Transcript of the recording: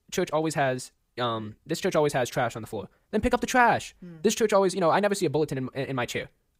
church always has, um, this church always has trash on the floor," then pick up the trash. Mm. This church always, you know, I never see a bulletin in in my chair.